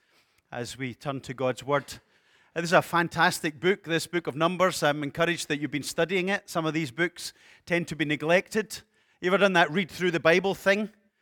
as we turn to God's word. This is a fantastic book, this book of Numbers. I'm encouraged that you've been studying it. Some of these books tend to be neglected. You ever done that read through the Bible thing,